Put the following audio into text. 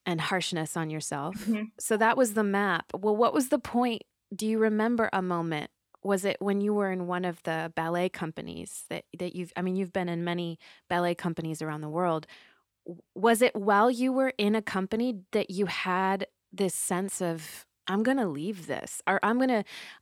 and harshness on yourself mm-hmm. so that was the map well what was the point do you remember a moment was it when you were in one of the ballet companies that, that you've i mean you've been in many ballet companies around the world was it while you were in a company that you had this sense of I'm gonna leave this, or I'm